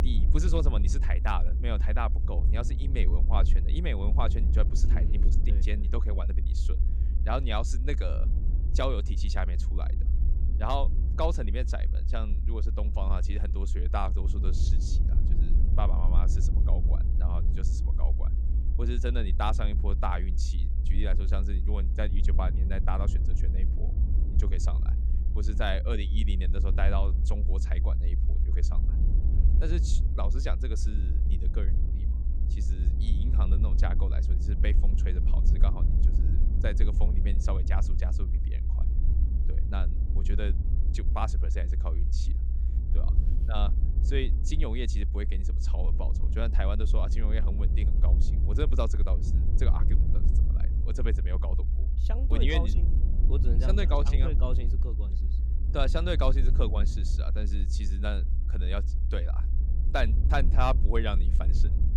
第一，不是说什么你是台大的，没有台大不够。你要是英美文化圈的，英美文化圈，你就不是台，嗯、你不是顶尖，對對對你都可以玩的比你顺。然后你要是那个交友体系下面出来的，對對對然后高层里面窄门，像如果是东方啊，其实很多学大多数都是世袭啦，就是爸爸妈妈是什么高管，然后你就是什么高管，或是真的你搭上一波大运气。举例来说，像是你如果你在一九八年代搭到选择权那一波。你就可以上来，或是在二零一零年的时候待到中国财管那一波，你就可以上来。嗯，但是老实讲，这个是你的个人努力嘛？其实以银行的那种架构来说，你是被风吹着跑，只是刚好你就是在这个风里面，你稍微加速，加速比别人快。对，那我觉得就八十 percent 还是靠运气了，对吧、啊？那所以金融业其实不会给你什么超额报酬，就算台湾都说啊，金融业很稳定、很高兴，我真的不知道这个到底是这个 argument 到底是怎么来的，我这辈子没有搞懂过。相对高兴。高我只能相对高啊，相对高薪、啊、是客观事实。对啊，相对高薪是客观事实啊、嗯，但是其实那可能要对啦，但但他不会让你翻身